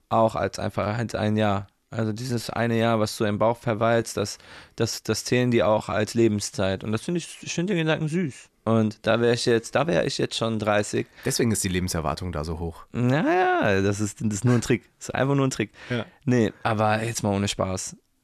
auch als einfach halt ein Jahr. Also dieses eine Jahr, was du im Bauch verweilt das, das, das zählen die auch als Lebenszeit. Und das finde ich, ich finde Gedanken süß. Und da wäre ich jetzt, da wäre ich jetzt schon 30. Deswegen ist die Lebenserwartung da so hoch. Naja, das ist, das ist nur ein Trick. Das ist einfach nur ein Trick. Ja. Nee, aber jetzt mal ohne Spaß.